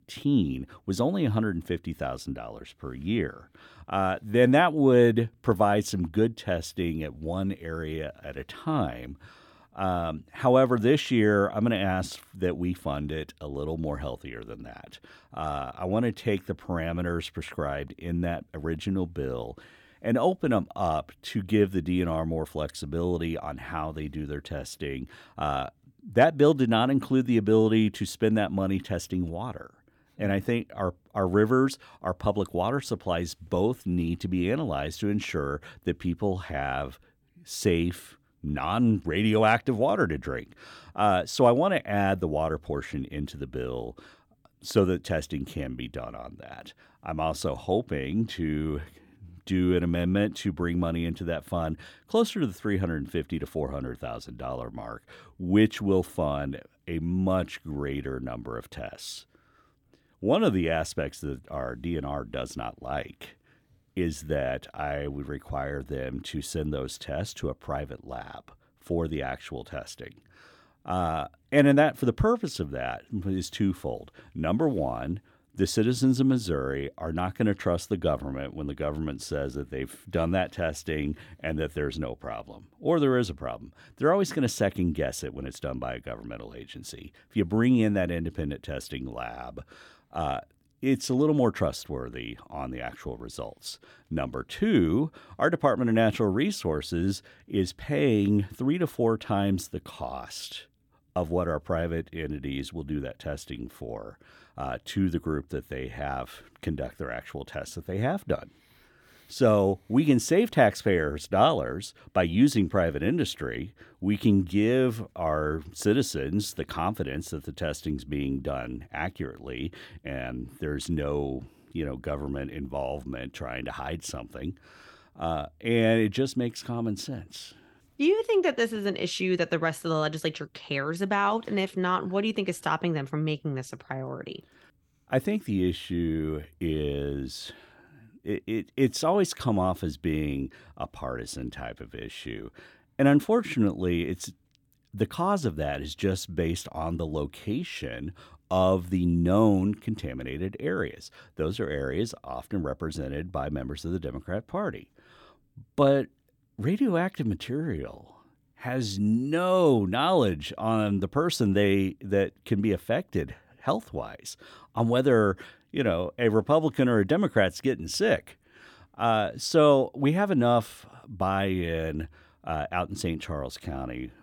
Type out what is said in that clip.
was only $150,000 per year. Uh, then that would provide some good testing at one area at a time. Um, however, this year I'm going to ask that we fund it a little more healthier than that. Uh, I want to take the parameters prescribed in that original bill and open them up to give the DNR more flexibility on how they do their testing. Uh, that bill did not include the ability to spend that money testing water. And I think our, our rivers, our public water supplies both need to be analyzed to ensure that people have safe. Non radioactive water to drink. Uh, so, I want to add the water portion into the bill so that testing can be done on that. I'm also hoping to do an amendment to bring money into that fund closer to the 350 dollars to $400,000 mark, which will fund a much greater number of tests. One of the aspects that our DNR does not like. Is that I would require them to send those tests to a private lab for the actual testing. Uh, and in that, for the purpose of that, is twofold. Number one, the citizens of Missouri are not going to trust the government when the government says that they've done that testing and that there's no problem or there is a problem. They're always going to second guess it when it's done by a governmental agency. If you bring in that independent testing lab, uh, it's a little more trustworthy on the actual results. Number two, our Department of Natural Resources is paying three to four times the cost of what our private entities will do that testing for uh, to the group that they have conduct their actual tests that they have done. So we can save taxpayers' dollars by using private industry. We can give our citizens the confidence that the testing is being done accurately, and there's no, you know, government involvement trying to hide something. Uh, and it just makes common sense. Do you think that this is an issue that the rest of the legislature cares about? And if not, what do you think is stopping them from making this a priority? I think the issue is. It, it, it's always come off as being a partisan type of issue, and unfortunately, it's the cause of that is just based on the location of the known contaminated areas. Those are areas often represented by members of the Democrat Party, but radioactive material has no knowledge on the person they that can be affected health wise on whether. You know, a Republican or a Democrat's getting sick. Uh, so we have enough buy in uh, out in St. Charles County